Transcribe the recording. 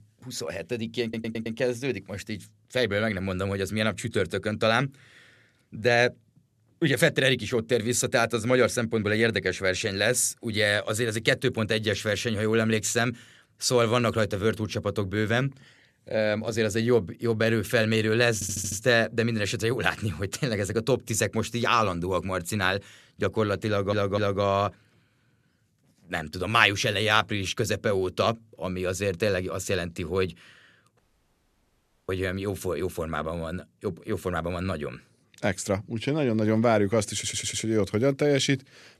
27-én kezdődik, most így fejből meg nem mondom, hogy az milyen nap csütörtökön talán, de ugye Fetter Erik is ott tér vissza, tehát az a magyar szempontból egy érdekes verseny lesz, ugye azért ez egy 2.1-es verseny, ha jól emlékszem, szóval vannak rajta Virtu csapatok bőven, azért az egy jobb, jobb erőfelmérő lesz, de, de, minden esetre jó látni, hogy tényleg ezek a top 10-ek most így állandóak marcinál gyakorlatilag a nem tudom, május elejé, április közepe óta, ami azért tényleg azt jelenti, hogy, hogy jó, jó formában van, jó, jó, formában van nagyon. Extra. Úgyhogy nagyon-nagyon várjuk azt is, hogy ott hogyan teljesít,